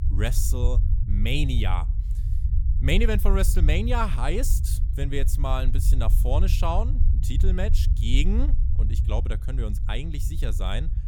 Wrestlemania. Main Event von Wrestlemania heißt, wenn wir jetzt mal ein bisschen nach vorne schauen, ein Titelmatch gegen und ich glaube, da können wir uns eigentlich sicher sein,